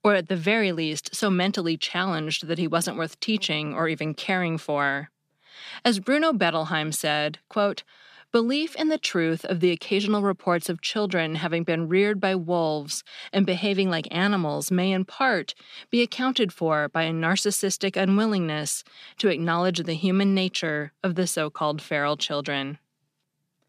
Or, at the very least, so mentally challenged that he wasn't worth teaching or even caring for. As Bruno Bettelheim said, quote, belief in the truth of the occasional reports of children having been reared by wolves and behaving like animals may in part be accounted for by a narcissistic unwillingness to acknowledge the human nature of the so called feral children